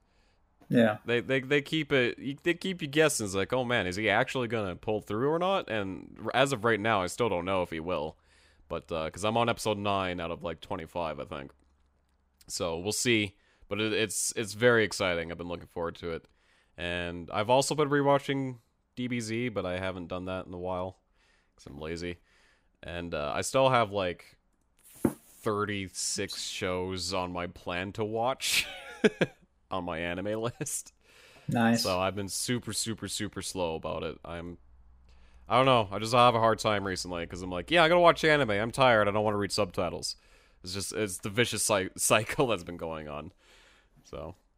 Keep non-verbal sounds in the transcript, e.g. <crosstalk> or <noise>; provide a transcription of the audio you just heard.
yeah. They they they keep it. They keep you guessing, It's like, oh man, is he actually gonna pull through or not? And as of right now, I still don't know if he will, but because uh, I'm on episode nine out of like twenty five, I think. So we'll see. But it, it's it's very exciting. I've been looking forward to it, and I've also been rewatching DBZ, but I haven't done that in a while because I'm lazy, and uh, I still have like. 36 shows on my plan to watch <laughs> on my anime list nice so i've been super super super slow about it i'm i don't know i just have a hard time recently because i'm like yeah i'm gonna watch anime i'm tired i don't want to read subtitles it's just it's the vicious cycle that's been going on so